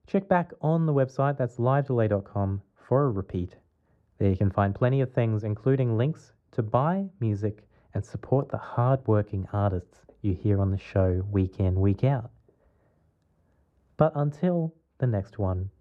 check back on the website that's livedelay.com for a repeat there you can find plenty of things including links to buy music and support the hard-working artists you hear on the show week in week out but until the next one